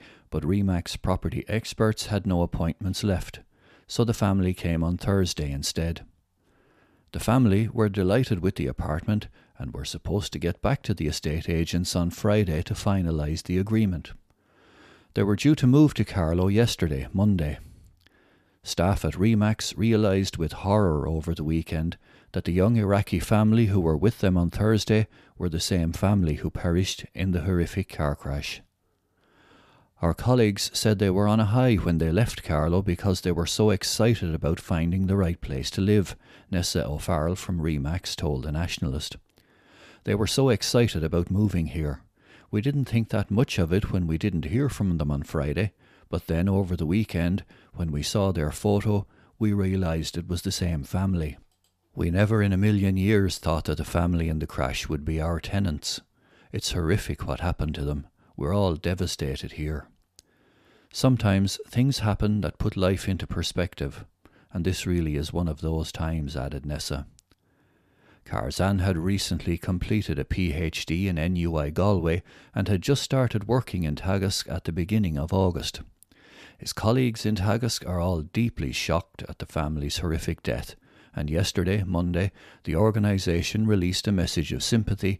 but remax property experts had no appointments left so the family came on thursday instead the family were delighted with the apartment and were supposed to get back to the estate agents on friday to finalize the agreement they were due to move to carlo yesterday monday staff at remax realized with horror over the weekend that the young Iraqi family who were with them on Thursday were the same family who perished in the horrific car crash. Our colleagues said they were on a high when they left Carlo because they were so excited about finding the right place to live. Nessa O'Farrell from Remax told the Nationalist, "They were so excited about moving here. We didn't think that much of it when we didn't hear from them on Friday, but then over the weekend when we saw their photo, we realised it was the same family." We never in a million years thought that the family in the crash would be our tenants. It's horrific what happened to them. We're all devastated here. Sometimes things happen that put life into perspective, and this really is one of those times, added Nessa. Karzan had recently completed a PhD in NUI Galway and had just started working in Tagusk at the beginning of August. His colleagues in Tagusk are all deeply shocked at the family's horrific death and yesterday monday the organisation released a message of sympathy